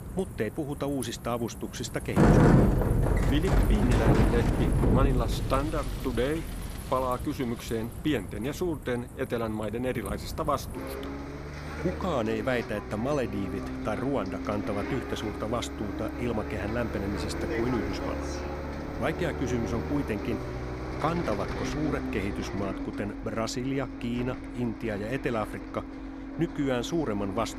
mutta ei puhuta uusista avustuksista kehitysmaille. Filippiiniläinen lehti Manila Standard Today palaa kysymykseen pienten ja suurten etelän maiden erilaisesta vastuusta. Kukaan ei väitä, että Malediivit tai Ruanda kantavat yhtä suurta vastuuta ilmakehän lämpenemisestä kuin Yhdysvallat. Vaikea kysymys on kuitenkin, Kantavatko suuret kehitysmaat, kuten Brasilia, Kiina, Intia ja Etelä-Afrikka, nykyään suuremman